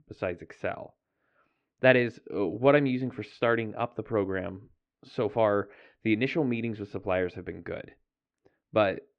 besides excel that is what i'm using for starting up the program so far, the initial meetings with suppliers have been good, but